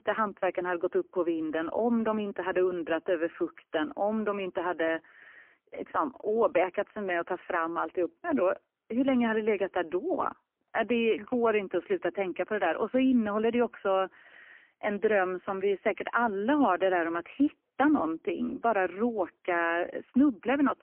hantverken hade gått upp på vinden om de inte hade undrat över fukten, om de inte hade liksom, åbäkat sig med att ta fram alltihop, ja hur länge hade det legat där då? Det går inte att sluta tänka på det där. Och så innehåller det också en dröm som vi säkert alla har, det där om att hitta någonting. Bara råka snubbla över